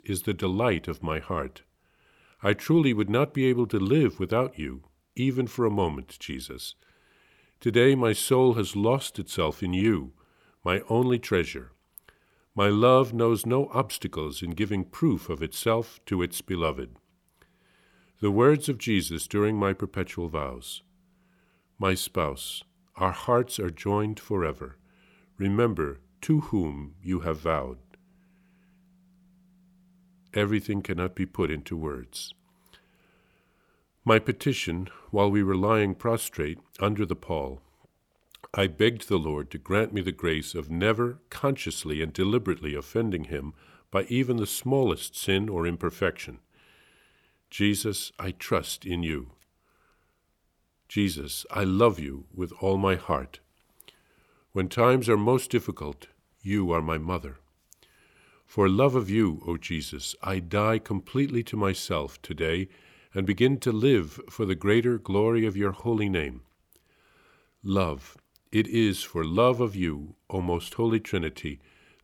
is the delight of my heart. I truly would not be able to live without you, even for a moment, Jesus. Today, my soul has lost itself in you, my only treasure. My love knows no obstacles in giving proof of itself to its beloved. The words of Jesus during my perpetual vows My spouse, our hearts are joined forever. Remember to whom you have vowed. Everything cannot be put into words. My petition, while we were lying prostrate under the pall, I begged the Lord to grant me the grace of never consciously and deliberately offending him by even the smallest sin or imperfection. Jesus, I trust in you. Jesus, I love you with all my heart. When times are most difficult, you are my mother. For love of you, O oh Jesus, I die completely to myself today and begin to live for the greater glory of your holy name. Love, it is for love of you, O oh most holy Trinity,